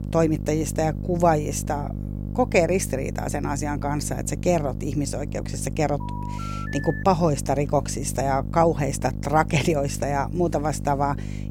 toimittajista ja kuvaajista, kokee ristiriitaa sen asian kanssa, että sä kerrot ihmisoikeuksissa, sä kerrot niin kuin pahoista rikoksista ja kauheista tragedioista ja muuta vastaavaa,